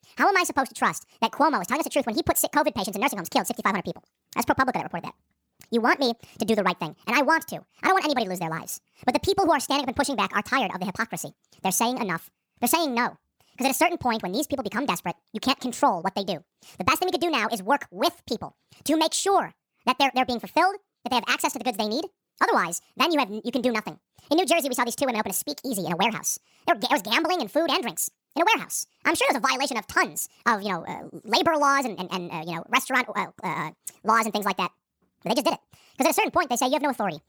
How am I supposed to trust that Cuomo is telling us the truth when he put sick COVID patients in nursing homes, killed 6,500 people? That's ProPublica that reported that. You want me to do the right thing, and I want to. I don't want anybody to lose their lives. But the people who are standing up and pushing back are tired of the hypocrisy. They're saying enough. They're saying no. Because at a certain point when these people become desperate, you can't control what they do. The best thing we could do now is work with people to make sure that they're, they're being fulfilled, that they have access to the goods they need. otherwise, then you have, you can do nothing. In New Jersey, we saw these two women open a speakeasy in a warehouse. There was gambling and food and drinks in a warehouse. I'm sure there was a violation of tons of, you know, uh, labor laws and, and, and uh, you know, restaurant uh, uh, laws and things like that. But they just did it because at a certain point, they say, you have no authority.